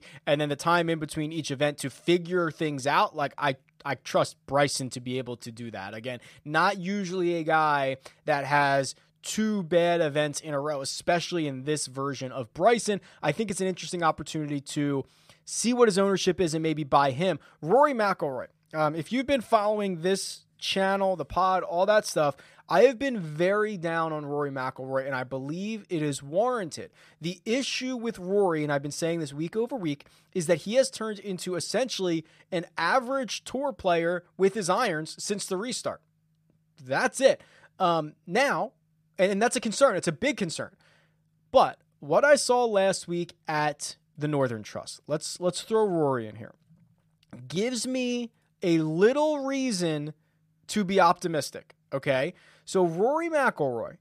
and then the time in between each event to figure things out, like I I trust Bryson to be able to do that again. Not usually a guy that has two bad events in a row, especially in this version of Bryson. I think it's an interesting opportunity to see what his ownership is and maybe buy him. Rory McElroy, um, if you've been following this channel, the pod, all that stuff. I have been very down on Rory McIlroy, and I believe it is warranted. The issue with Rory, and I've been saying this week over week, is that he has turned into essentially an average tour player with his irons since the restart. That's it. Um, now, and that's a concern. It's a big concern. But what I saw last week at the Northern Trust, let's let's throw Rory in here, gives me a little reason to be optimistic. Okay, so Rory McIlroy